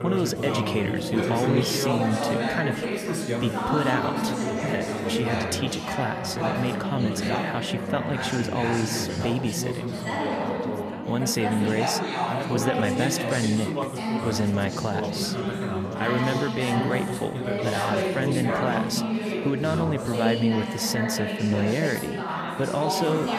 One of those educators who always seemed to kind of be put out that she had to teach a class and made comments about how she felt like she was always babysitting. One saving grace was that my best friend Nick was in my class. I remember being grateful that I had a friend in class who would not only provide me with a sense of familiarity, but also